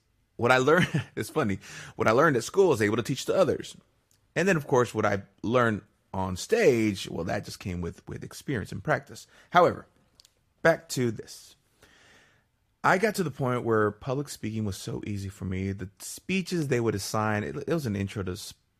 what I learned. is funny. What I learned at school is able to teach to others. And then, of course, what I learned on stage, well, that just came with, with experience and practice. However, back to this. I got to the point where public speaking was so easy for me. The speeches they would assign, it, it was an intro to